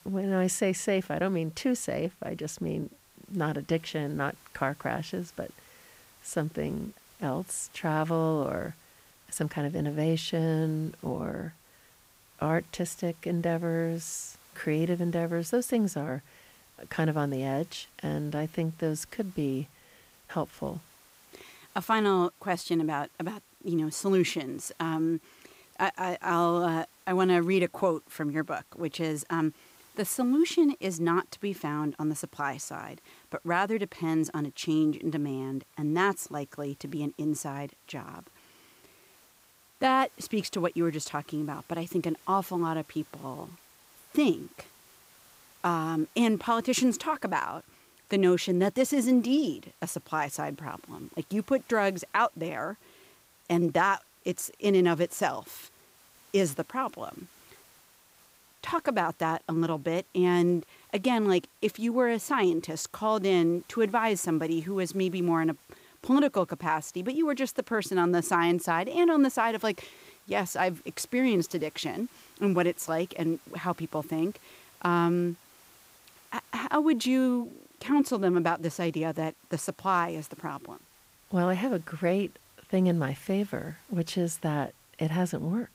When I say safe, I don't mean too safe. I just mean not addiction, not car crashes, but something else, travel or some kind of innovation or. Artistic endeavors, creative endeavors—those things are kind of on the edge, and I think those could be helpful. A final question about about you know solutions. Um, I, I, I'll uh, I want to read a quote from your book, which is: um, "The solution is not to be found on the supply side, but rather depends on a change in demand, and that's likely to be an inside job." That speaks to what you were just talking about, but I think an awful lot of people think um, and politicians talk about the notion that this is indeed a supply side problem. Like you put drugs out there, and that it's in and of itself is the problem. Talk about that a little bit. And again, like if you were a scientist called in to advise somebody who is maybe more in a political capacity, but you were just the person on the science side and on the side of like, yes, I've experienced addiction and what it's like and how people think, um, how would you counsel them about this idea that the supply is the problem? Well, I have a great thing in my favor, which is that it hasn't